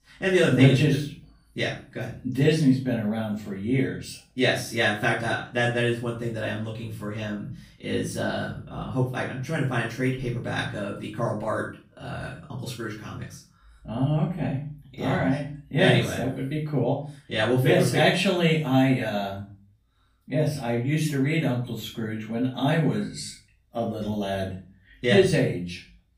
and the other thing Which is, is- yeah, go ahead. Disney's been around for years. Yes, yeah, in fact, uh, that that is one thing that I am looking for him is uh, uh hopefully I'm trying to find a trade paperback of the Carl Bart uh, Uncle Scrooge comics. Oh, okay. Yeah. All right. Yeah, anyway. that would be cool. Yeah, well, figure yes, we'll figure. actually I uh yes, I used to read Uncle Scrooge when I was a little lad. Yeah. His age.